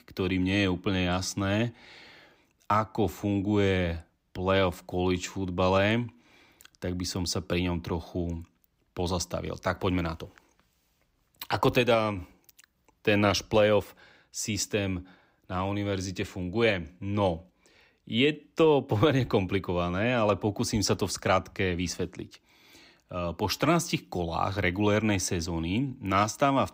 ktorým nie je úplne jasné, ako funguje playoff college v futbale, tak by som sa pri ňom trochu pozastavil. Tak poďme na to. Ako teda ten náš playoff systém na univerzite funguje? No, je to pomerne komplikované, ale pokúsim sa to v skratke vysvetliť. Po 14 kolách regulérnej sezóny nastáva v